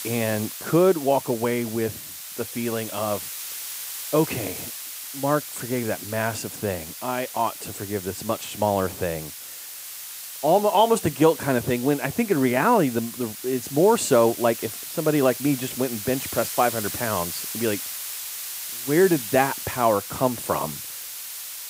and could walk away with the feeling of, okay. Mark forgave that massive thing. I ought to forgive this much smaller thing. Almost a guilt kind of thing. When I think in reality, the it's more so like if somebody like me just went and bench pressed five hundred pounds and be like, where did that power come from?